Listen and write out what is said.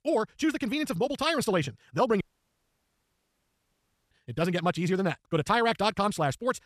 or choose the convenience of mobile tire installation. They'll bring your It doesn't get much easier than that. Go to TireRack.com/sports